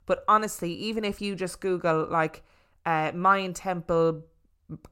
but honestly, even if you just Google like, uh, Mayan temple,